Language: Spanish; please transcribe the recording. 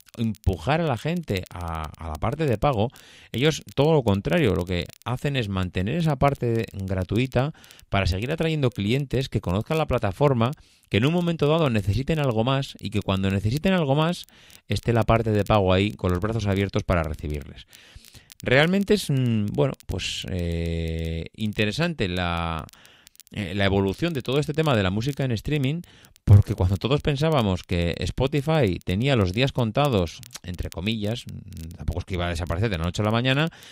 empujar a la gente a, a la parte de pago, ellos todo lo contrario, lo que hacen es mantener esa parte gratuita para seguir atrayendo clientes que conozcan la plataforma, que en un momento dado necesiten algo más y que cuando necesiten algo más esté la parte de pago ahí con los brazos abiertos para recibirles. Realmente es, bueno, pues... Eh, interesante la... La evolución de todo este tema de la música en streaming, porque cuando todos pensábamos que Spotify tenía los días contados, entre comillas, tampoco es que iba a desaparecer de la noche a la mañana,